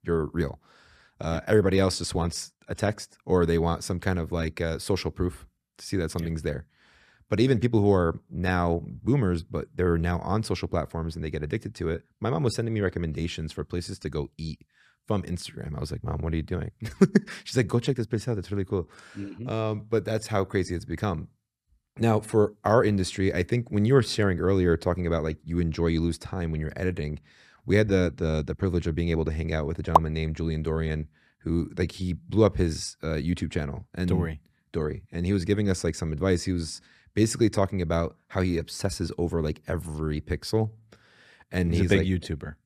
you're real. Uh, everybody else just wants a text or they want some kind of like uh, social proof. To see that something's yeah. there, but even people who are now boomers, but they're now on social platforms and they get addicted to it. My mom was sending me recommendations for places to go eat from Instagram. I was like, "Mom, what are you doing?" She's like, "Go check this place out; it's really cool." Mm-hmm. Um, but that's how crazy it's become. Now, for our industry, I think when you were sharing earlier, talking about like you enjoy, you lose time when you're editing. We had the the the privilege of being able to hang out with a gentleman named Julian Dorian, who like he blew up his uh, YouTube channel and. Dory story And he was giving us like some advice. He was basically talking about how he obsesses over like every pixel. And he's, he's a big like, YouTuber.